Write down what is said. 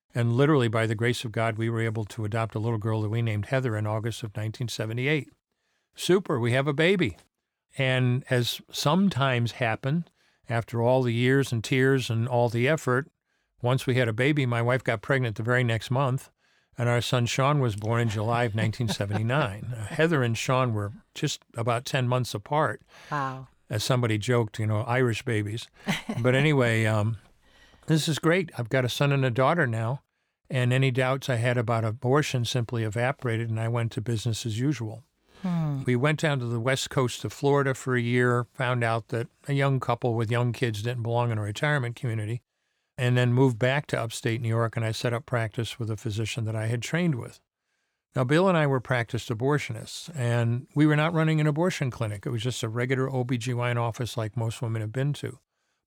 And literally, by the grace of God, we were able to adopt a little girl that we named Heather in August of 1978. Super, we have a baby. And as sometimes happens, after all the years and tears and all the effort, once we had a baby, my wife got pregnant the very next month, and our son Sean was born in July of 1979. now, Heather and Sean were just about 10 months apart. Wow. As somebody joked, you know, Irish babies. But anyway, um, this is great. I've got a son and a daughter now, and any doubts I had about abortion simply evaporated, and I went to business as usual we went down to the west coast of florida for a year found out that a young couple with young kids didn't belong in a retirement community and then moved back to upstate new york and i set up practice with a physician that i had trained with. now bill and i were practiced abortionists and we were not running an abortion clinic it was just a regular obgyn office like most women have been to